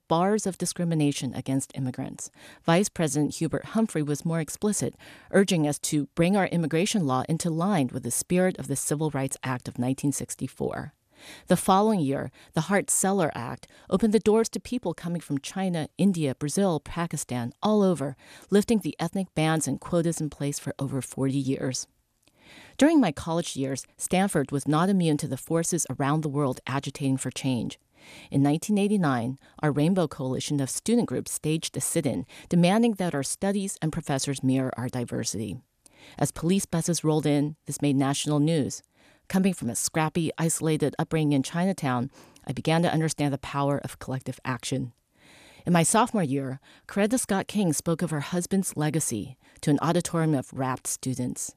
bars of discrimination against immigrants. Vice President Hubert Humphrey was more explicit, urging us to bring our immigration law into line with the spirit of the Civil Rights Act of 1964 the following year the hart-seller act opened the doors to people coming from china india brazil pakistan all over lifting the ethnic bans and quotas in place for over 40 years during my college years stanford was not immune to the forces around the world agitating for change in 1989 our rainbow coalition of student groups staged a sit-in demanding that our studies and professors mirror our diversity as police buses rolled in this made national news. Coming from a scrappy, isolated upbringing in Chinatown, I began to understand the power of collective action. In my sophomore year, Coretta Scott King spoke of her husband's legacy to an auditorium of rapt students.